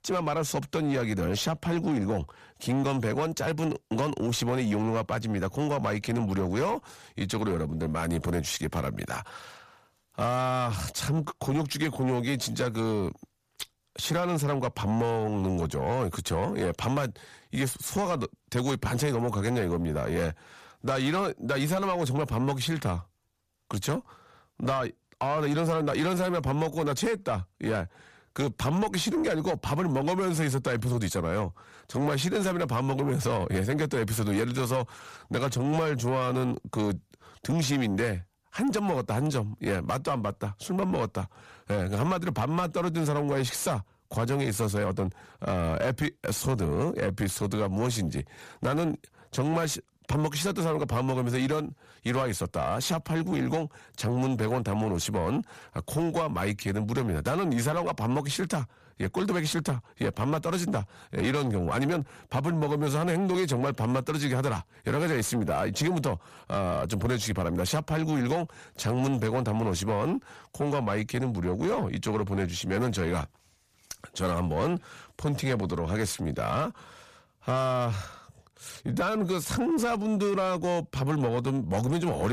말할 수 없던 이야기들, 샵8 9 1 0긴건 100원, 짧은 건 50원의 이용료가 빠집니다. 콩과 마이키는 무료고요. 이쪽으로 여러분들 많이 보내주시기 바랍니다. 아, 참, 곤욕죽의 곤욕이 진짜 그, 싫어하는 사람과 밥 먹는 거죠. 그쵸? 그렇죠? 예, 밥맛, 이게 소화가 되고 반찬이 넘어가겠냐 이겁니다. 예, 나 이런 나이 사람하고 정말 밥 먹기 싫다. 그렇죠? 나 아, 나 이런 사람, 나 이런 사람이랑 밥 먹고 나 체했다. 예, 그밥 먹기 싫은 게 아니고 밥을 먹으면서 있었다. 에피소드 있잖아요. 정말 싫은 사람이랑밥 먹으면서 예, 생겼던 에피소드 예를 들어서 내가 정말 좋아하는 그 등심인데. 한점 먹었다. 한 점. 예. 맛도 안 봤다. 술만 먹었다. 예. 한마디로 밥만 떨어진 사람과의 식사 과정에 있어서의 어떤 어, 에피소드, 에피소드가 무엇인지. 나는 정말 시, 밥 먹기 싫었던 사람과 밥 먹으면서 이런 일화 있었다. 샷팔8 9 1 0 장문 100원, 단문 50원. 콩과 마이케는 무료입니다. 나는 이 사람과 밥 먹기 싫다. 예, 꼴도 배기 싫다. 예, 밥맛 떨어진다. 예, 이런 경우. 아니면 밥을 먹으면서 하는 행동이 정말 밥맛 떨어지게 하더라. 여러 가지가 있습니다. 지금부터, 어, 좀 보내주시기 바랍니다. 샵8910, 장문 100원, 단문 50원. 콩과 마이키는 무료고요 이쪽으로 보내주시면 저희가 저랑 한번 폰팅 해보도록 하겠습니다. 아, 일단 그 상사분들하고 밥을 먹어도, 먹으면 좀